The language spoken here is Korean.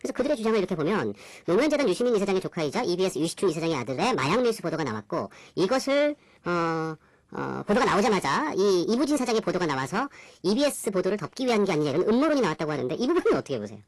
그들의 주장을 이렇게 보면 노무현 재단 유시민 이사장의 조카이자 EBS 유시춘 이사장의 아들의 마약 밀수 보도가 나왔고 이것을 어어 어, 보도가 나오자마자 이 이부진 사장의 보도가 나와서 EBS 보도를 덮기 위한 게 아니냐 이런 음모론이 나왔다고 하는데이 부분은 어떻게 보세요?